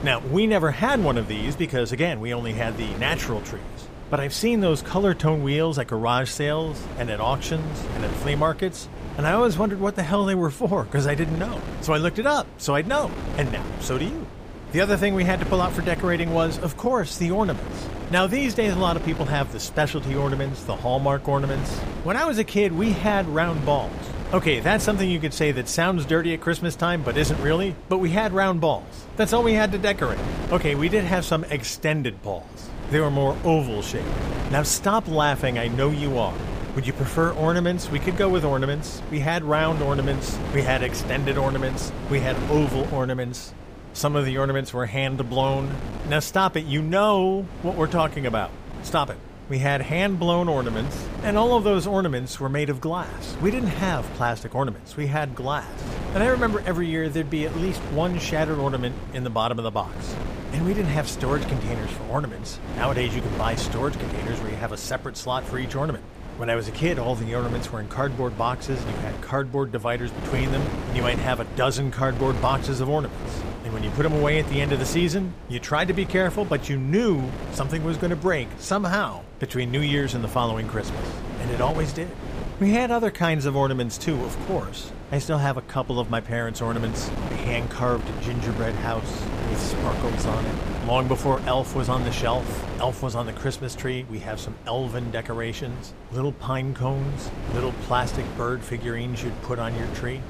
Now, we never had one of these because, again, we only had the natural trees. But I've seen those color tone wheels at garage sales and at auctions and at flea markets, and I always wondered what the hell they were for because I didn't know. So I looked it up so I'd know. And now, so do you. The other thing we had to pull out for decorating was, of course, the ornaments. Now, these days, a lot of people have the specialty ornaments, the Hallmark ornaments. When I was a kid, we had round balls. Okay, that's something you could say that sounds dirty at Christmas time, but isn't really. But we had round balls. That's all we had to decorate. Okay, we did have some extended balls, they were more oval shaped. Now, stop laughing, I know you are. Would you prefer ornaments? We could go with ornaments. We had round ornaments. We had extended ornaments. We had oval ornaments. Some of the ornaments were hand blown. Now, stop it. You know what we're talking about. Stop it. We had hand blown ornaments, and all of those ornaments were made of glass. We didn't have plastic ornaments. We had glass. And I remember every year there'd be at least one shattered ornament in the bottom of the box. And we didn't have storage containers for ornaments. Nowadays, you can buy storage containers where you have a separate slot for each ornament. When I was a kid, all the ornaments were in cardboard boxes, and you had cardboard dividers between them, and you might have a dozen cardboard boxes of ornaments. And when you put them away at the end of the season, you tried to be careful, but you knew something was going to break somehow between New Year's and the following Christmas. And it always did. We had other kinds of ornaments, too, of course. I still have a couple of my parents' ornaments a hand carved gingerbread house with sparkles on it long before elf was on the shelf elf was on the christmas tree we have some elven decorations little pine cones little plastic bird figurines you'd put on your tree